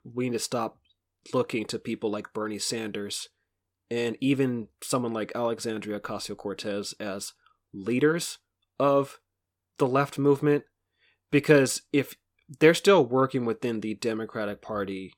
we need to stop looking to people like Bernie Sanders and even someone like Alexandria ocasio cortez as leaders of the left movement because if they're still working within the Democratic Party